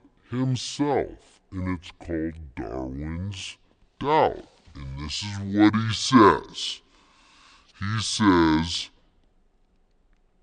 himself, and it's called Darwin's Doubt. And this is what he says He says,